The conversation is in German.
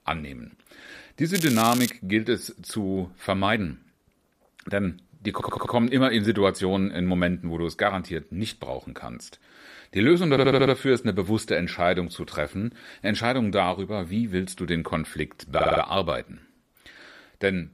annehmen. Diese Dynamik gilt es zu vermeiden, denn die kommen immer in Situationen, in Momenten, wo du es garantiert nicht brauchen kannst. Die Lösung dafür ist eine bewusste Entscheidung zu treffen, Entscheidung darüber, wie willst du den Konflikt bearbeiten. Denn